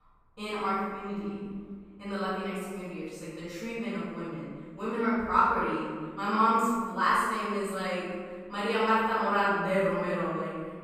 in our community. In the Latinx community of just, like, the treatment of women. Women are property. My mom's last name is, like, Maria Marta Moran de Romero. Like,